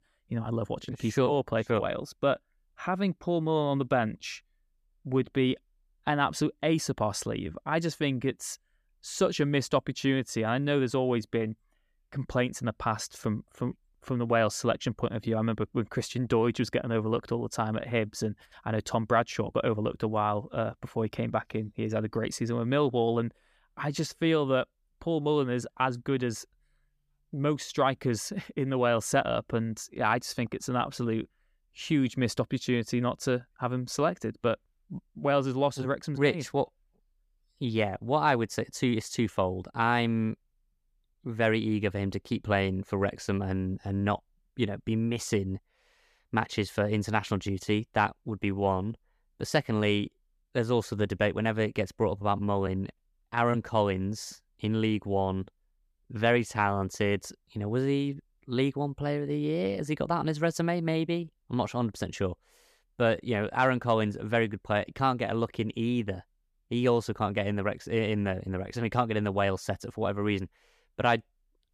you know I love watching the sure, all play sure. for Wales. But having Paul Muller on the bench would be an absolute ace up our sleeve. I just think it's such a missed opportunity. I know there's always been complaints in the past from from, from the Wales selection point of view. I remember when Christian Deutsch was getting overlooked all the time at Hibs and I know Tom Bradshaw got overlooked a while uh, before he came back in. He's had a great season with Millwall, and I just feel that Paul Mullen is as good as most strikers in the Wales setup. And yeah, I just think it's an absolute huge missed opportunity not to have him selected. But Wales losses Wrexham's. Rich, game. what yeah, what I would say two is twofold. I'm very eager for him to keep playing for Wrexham and, and not, you know, be missing matches for international duty. That would be one. But secondly, there's also the debate whenever it gets brought up about Mullen, Aaron Collins in League One, very talented. You know, was he League One player of the year? Has he got that on his resume? Maybe. I'm not hundred percent sure. 100% sure. But you know, Aaron Collins, a very good player, he can't get a look in either. He also can't get in the Rex in the in the Rex, I mean, he can't get in the Whale setup for whatever reason. But I,